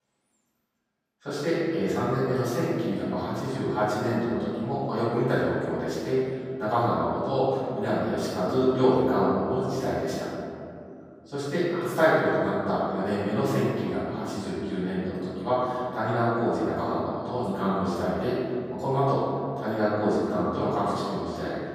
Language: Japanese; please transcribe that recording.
そして3年目の1988年度の時も、まあ、よく似た状況でして、中原誠、南義和、両二冠王の時代でした。そして初タイトルとなった4年目の1989年度の時は、谷川浩二、中原誠、二冠の時代で、この後谷川浩二九段との各地区の時代